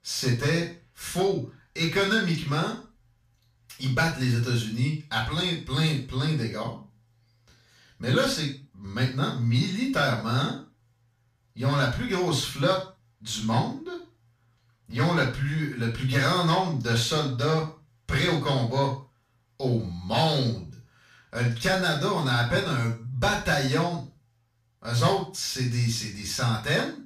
c'était faux. Économiquement, ils battent les États-Unis à plein, plein, plein d'égards. Mais là, c'est maintenant, militairement, ils ont la plus grosse flotte du monde. Ils ont le plus, le plus grand nombre de soldats prêts au combat au monde. Le Canada, on a à peine un bataillon. Les autres, c'est des, c'est des centaines.